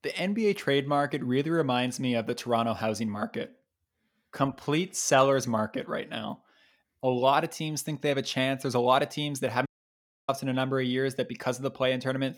the NBA trade market really reminds me of the Toronto housing market. Complete seller's market right now. A lot of teams think they have a chance. There's a lot of teams that haven't playoffs in a number of years that, because of the play in tournament,